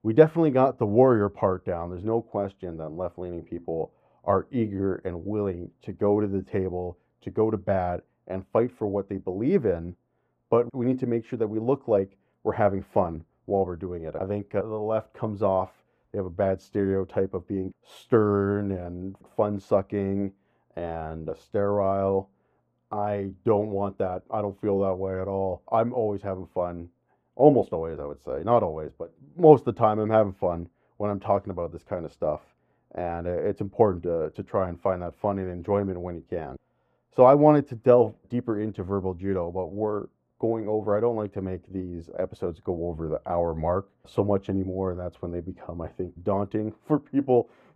We definitely got the warrior part down. There's no question that left leaning people are eager and willing to go to the table, to go to bat, and fight for what they believe in. But we need to make sure that we look like we're having fun while we're doing it. I think uh, the left comes off. They have a bad stereotype of being stern and fun sucking and uh, sterile. I don't want that. I don't feel that way at all. I'm always having fun, almost always. I would say not always, but most of the time I'm having fun when I'm talking about this kind of stuff. And it's important to to try and find that fun and enjoyment when you can. So I wanted to delve deeper into verbal judo, but we're going over. I don't like to make these episodes go over the hour mark so much anymore. That's when they become, I think, daunting for people